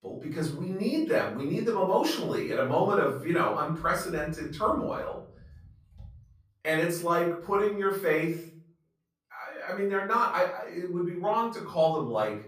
because we need them we need them emotionally at a moment of you know unprecedented turmoil and it's like putting your faith i, I mean they're not I, I it would be wrong to call them like